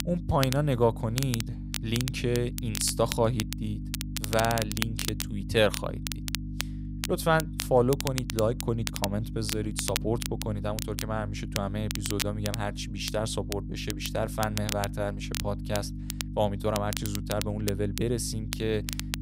اون پایینا نگاه کنید لینک اینستا خواهید دید و لینک توییتر خواهید دید لطفا فالو کنید لایک کنید کامنت بذارید ساپورت بکنید همونطور که من همیشه تو همه اپیزودا میگم هرچی بیشتر ساپورت بشه بیشتر فن محورتر میشه پادکست و امیدوارم هم هر زودتر به اون لول برسیم